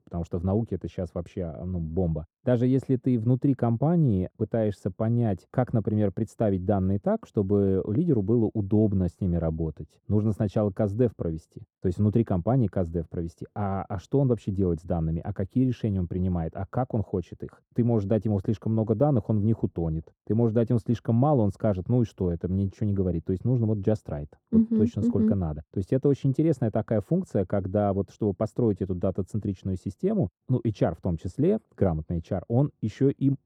потому что в науке это сейчас вообще, ну, бомба. Даже если ты внутри компании пытаешься понять, как, например, представить данные так, чтобы лидеру было удобно с ними работать, нужно сначала касдеф провести, то есть внутри компании касдеф провести, а, а что он вообще делает с данными, а какие решения он принимает, а как он хочет их, ты можешь дать ему слишком много данных, он в них утонет, ты можешь дать ему слишком мало, он скажет, ну и что, это мне ничего не говорит, то есть... Нужно вот Just Right, вот uh-huh, точно uh-huh. сколько надо. То есть это очень интересная такая функция, когда вот чтобы построить эту дата-центричную систему, ну HR в том числе, грамотный HR, он еще и